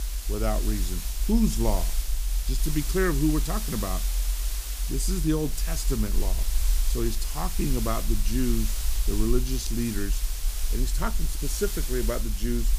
without reason. Whose law? Just to be clear of who we're talking about. This is the Old Testament law. So he's talking about the Jews, the religious leaders. And he's talking specifically about the Jews